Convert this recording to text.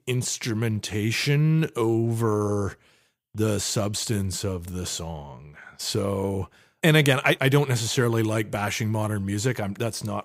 instrumentation over the substance of the song. So. And again, I, I don't necessarily like bashing modern music. I'm, that's